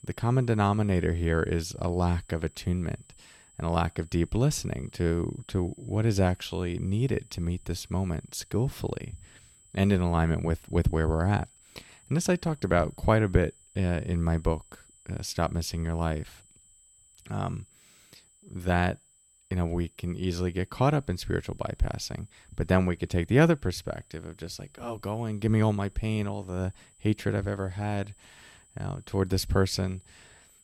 the common denominator here is a lack of attunement and a lack of deep listening to to what is actually needed to meet this moment skillfully and in alignment with with where we're at. And this I talked about quite a bit uh, in my book, uh, "Stop Missing Your Life." Um, that. You know, we can easily get caught up in spiritual bypassing, but then we could take the other perspective of just like, oh, go and give me all my pain, all the hatred I've ever had you know, toward this person,